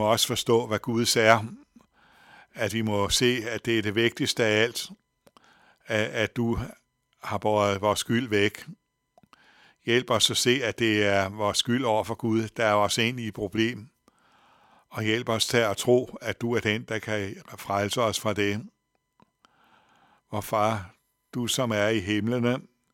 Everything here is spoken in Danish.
også forstå, hvad Guds er. At vi må se, at det er det vigtigste af alt, at du har båret vores skyld væk. Hjælp os at se, at det er vores skyld over for Gud, der er vores i problem. Og hjælp os til at tro, at du er den, der kan frelse os fra det. Hvor far, du som er i himlene,